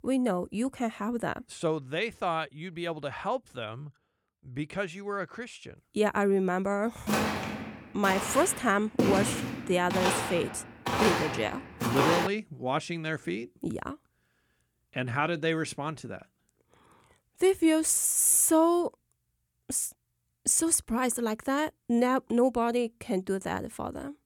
we know you can help them." So they thought you'd be able to help them. Because you were a Christian yeah, I remember my first time washed the other's feet in the jail literally washing their feet yeah and how did they respond to that? they feel so so surprised like that now nobody can do that for them.